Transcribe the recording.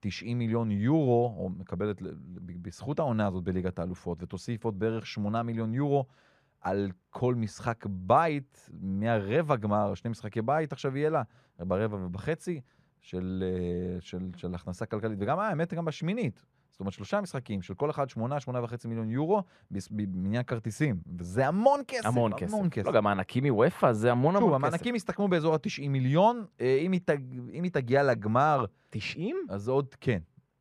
90 מיליון יורו, או מקבלת בזכות העונה הזאת בליגת האלופות, ותוסיף עוד בערך 8 מיליון יורו על כל משחק בית מהרבע גמר, שני משחקי בית עכשיו היא אלה, ברבע ובחצי. של, של, של הכנסה כלכלית, וגם האמת היא גם בשמינית, זאת אומרת שלושה משחקים של כל אחד שמונה, שמונה וחצי מיליון יורו במניין כרטיסים, וזה המון כסף, המון, המון, המון כסף. כסף. לא, גם הענקים מוופא זה המון שור, המון כסף. טוב, המענקים הסתכמו באזור ה-90 מיליון, אם היא תגיע לגמר... 90? אז עוד, כן,